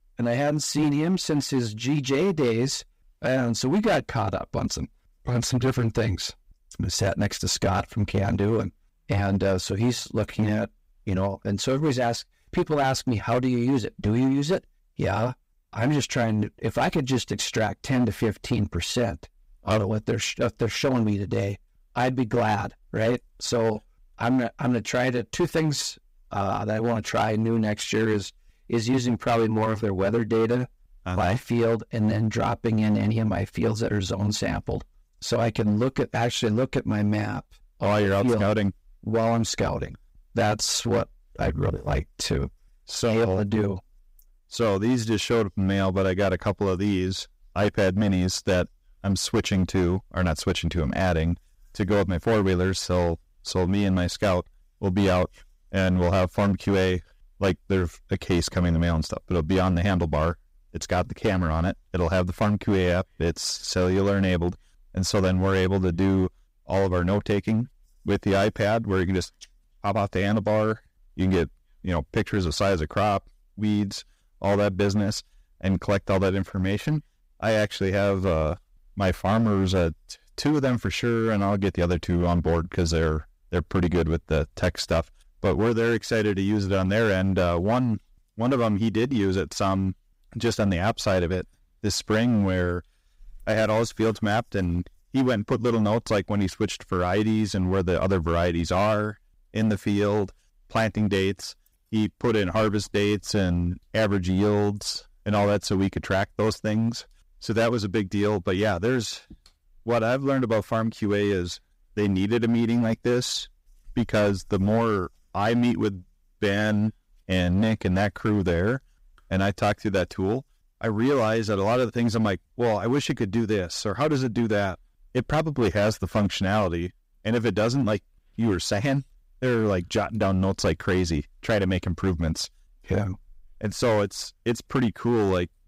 and I hadn't seen him since his GJ days. And so we got caught up on some, on some different things i sat next to Scott from CANDU, and and uh, so he's looking at, you know, and so everybody's asked people ask me, how do you use it? Do you use it? Yeah, I'm just trying to. If I could just extract ten to fifteen percent out of what they're what they're showing me today, I'd be glad, right? So I'm gonna I'm gonna try to two things uh, that I want to try new next year is is using probably more of their weather data uh-huh. by field, and then dropping in any of my fields that are zone sampled. So, I can look at actually look at my map while oh, you're out scouting. While I'm scouting, that's what I'd really like to so, be able to do. So, these just showed up in mail, but I got a couple of these iPad minis that I'm switching to or not switching to, I'm adding to go with my four wheelers. So, so me and my scout will be out and we'll have farm QA. Like, there's a case coming in the mail and stuff, but it'll be on the handlebar. It's got the camera on it, it'll have the farm QA app, it's cellular enabled. And so then we're able to do all of our note taking with the iPad, where you can just hop off the handlebar. You can get you know pictures of size of crop, weeds, all that business, and collect all that information. I actually have uh, my farmers, uh, two of them for sure, and I'll get the other two on board because they're they're pretty good with the tech stuff. But we're there excited to use it on their end. Uh, one one of them he did use it some, just on the app side of it this spring where i had all his fields mapped and he went and put little notes like when he switched varieties and where the other varieties are in the field planting dates he put in harvest dates and average yields and all that so we could track those things so that was a big deal but yeah there's what i've learned about farm qa is they needed a meeting like this because the more i meet with ben and nick and that crew there and i talk to that tool I realize that a lot of the things I'm like, well, I wish it could do this or how does it do that? It probably has the functionality. And if it doesn't, like you were saying, they're like jotting down notes like crazy, try to make improvements. Yeah. And so it's it's pretty cool. Like